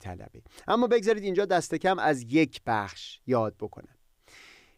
طلبه اما بگذارید اینجا دست کم از یک بخش یاد بکنم